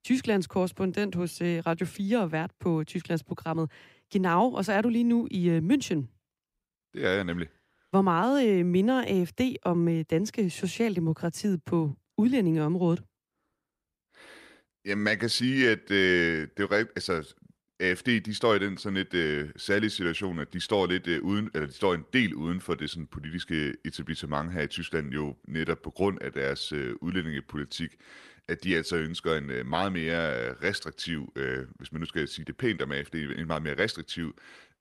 Tysklands korrespondent hos Radio 4 og vært på Tysklands Tysklandsprogrammet Genau, og så er du lige nu i München. Det er jeg nemlig. Hvor meget minder AFD om danske socialdemokratiet på udlændingeområdet? Jamen, man kan sige, at øh, det er altså AFD, de står i den sådan lidt øh, særlige situation, at de står lidt øh, uden, eller de står en del uden for det sådan politiske etablissement her i Tyskland jo netop på grund af deres øh, udlændingepolitik, at de altså ønsker en øh, meget mere restriktiv, øh, hvis man nu skal sige det pænt om AFD, en meget mere restriktiv